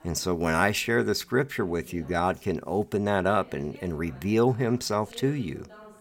And so when I share the scripture with you, God can open that up and, and reveal himself to you.